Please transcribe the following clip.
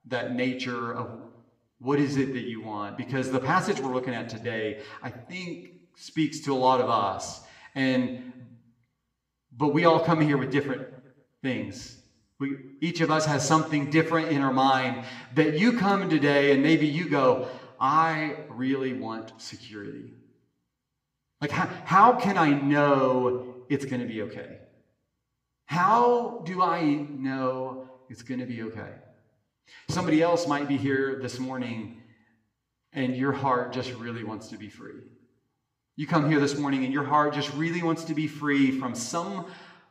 that nature of what is it that you want because the passage we're looking at today i think speaks to a lot of us and but we all come here with different things we each of us has something different in our mind that you come today and maybe you go I really want security. Like, how how can I know it's going to be okay? How do I know it's going to be okay? Somebody else might be here this morning and your heart just really wants to be free. You come here this morning and your heart just really wants to be free from some